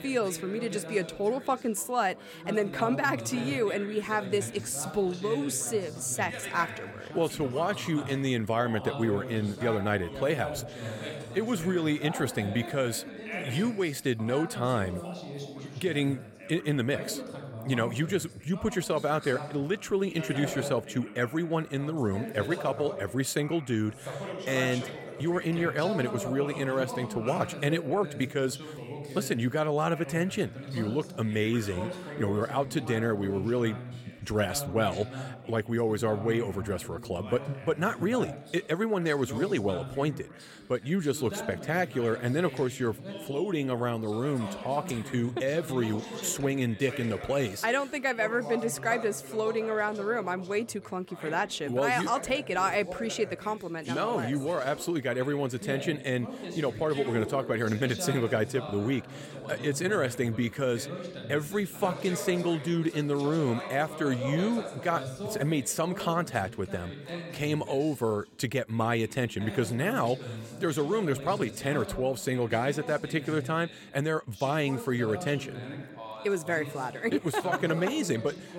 feels for me to just be a total fucking slut and then come back to you and we have this explosive sex afterwards. Well, to watch you in the environment that we were in the other night at Playhouse. It was really interesting because you wasted no time getting in the mix. You know, you just you put yourself out there, literally introduce yourself to everyone in the room, every couple, every single dude, and you were in your element. It was really interesting to watch, and it worked because. Listen, you got a lot of attention. You looked amazing. You know, we were out to dinner. We were really dressed well, like we always are. Way overdressed for a club, but but not really. It, everyone there was really well appointed, but you just looked spectacular. And then, of course, you're floating around the room, talking to every swinging dick in the place. I don't think I've ever been described as floating around the room. I'm way too clunky for that shit. Well, but I, you... I'll take it. I appreciate the compliment. No, you were absolutely got everyone's attention, and you know, part of what we're going to talk about here in a minute, single guy tip of the week. Uh, it's interesting because every fucking single dude in the room after you got and made some contact with them came over to get my attention because now there's a room there's probably 10 or 12 single guys at that particular time and they're vying for your attention. It was very flattering. it was fucking amazing. But